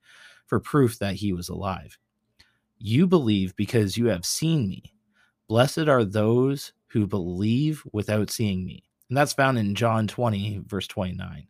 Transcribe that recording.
for proof that he was alive You believe because you have seen me. Blessed are those who believe without seeing me. And that's found in John 20, verse 29.